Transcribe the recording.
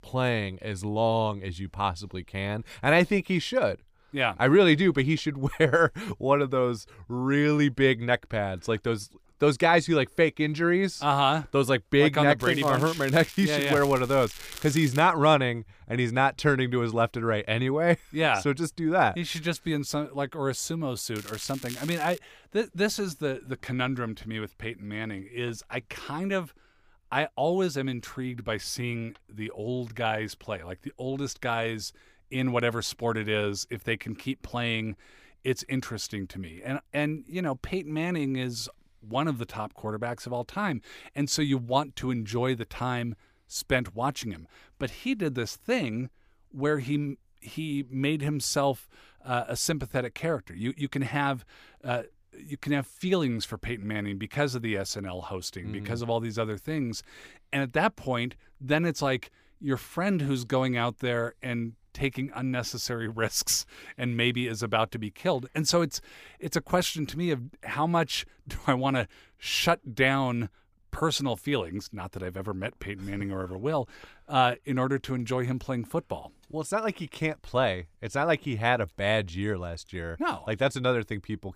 playing as long as you possibly can and i think he should yeah i really do but he should wear one of those really big neck pads like those those guys who like fake injuries, Uh huh. those like big like on the Brady thing hurt my neck. He yeah, should yeah. wear one of those because he's not running and he's not turning to his left and right anyway. Yeah. So just do that. He should just be in some like or a sumo suit or something. I mean, I th- this is the the conundrum to me with Peyton Manning is I kind of I always am intrigued by seeing the old guys play, like the oldest guys in whatever sport it is. If they can keep playing, it's interesting to me. And and you know Peyton Manning is. One of the top quarterbacks of all time, and so you want to enjoy the time spent watching him. but he did this thing where he he made himself uh, a sympathetic character you you can have uh, you can have feelings for peyton Manning because of the s n l hosting mm-hmm. because of all these other things, and at that point then it's like your friend who's going out there and Taking unnecessary risks and maybe is about to be killed, and so it's it's a question to me of how much do I want to shut down personal feelings? Not that I've ever met Peyton Manning or ever will, uh, in order to enjoy him playing football. Well, it's not like he can't play. It's not like he had a bad year last year. No, like that's another thing people